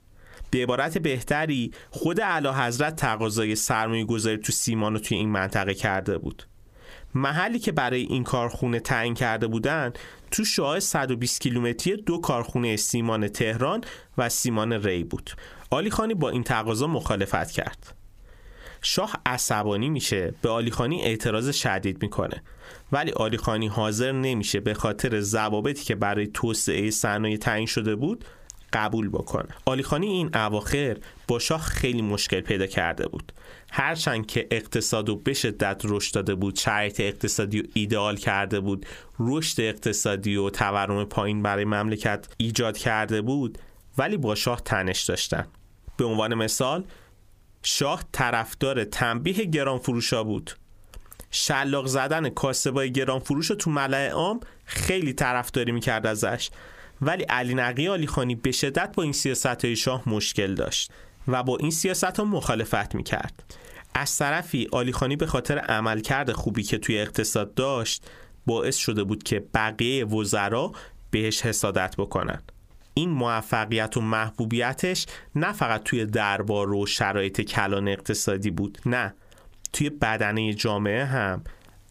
به عبارت بهتری خود علا حضرت تقاضای سرمایه گذاری تو سیمان رو توی این منطقه کرده بود محلی که برای این کارخونه تعیین کرده بودند تو شاه 120 کیلومتری دو کارخونه سیمان تهران و سیمان ری بود آلی خانی با این تقاضا مخالفت کرد شاه عصبانی میشه به آلیخانی اعتراض شدید میکنه ولی آلیخانی حاضر نمیشه به خاطر ضوابطی که برای توسعه صنایع تعیین شده بود قبول بکنه آلیخانی این اواخر با شاه خیلی مشکل پیدا کرده بود هرچند که اقتصاد و به شدت رشد داده بود شرایط اقتصادی و ایدئال کرده بود رشد اقتصادی و تورم پایین برای مملکت ایجاد کرده بود ولی با شاه تنش داشتن به عنوان مثال شاه طرفدار تنبیه گران بود شلاق زدن کاسبای گران فروش تو ملع عام خیلی طرفداری میکرد ازش ولی علی نقی خانی به شدت با این سیاست های شاه مشکل داشت و با این سیاست ها مخالفت میکرد از طرفی علی خانی به خاطر عمل کرده خوبی که توی اقتصاد داشت باعث شده بود که بقیه وزرا بهش حسادت بکنند این موفقیت و محبوبیتش نه فقط توی دربار و شرایط کلان اقتصادی بود نه توی بدنه جامعه هم